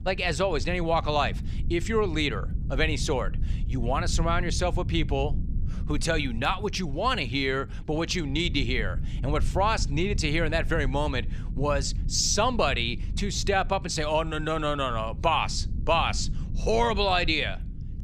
Like as always, in any walk of life, if you're a leader of any sort, you want to surround yourself with people. Who tell you not what you wanna hear, but what you need to hear. And what Frost needed to hear in that very moment was somebody to step up and say, Oh, no, no, no, no, no, boss, boss, horrible idea,